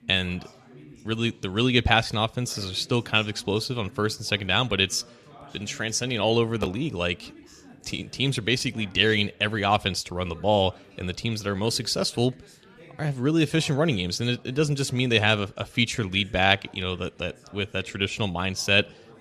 And really, the really good passing offenses are still kind of explosive on first and second down, but it's been transcending all over the league. Like te- teams are basically daring every offense to run the ball, and the teams that are most successful. Have really efficient running games, and it, it doesn't just mean they have a, a feature lead back. You know that that with that traditional mindset,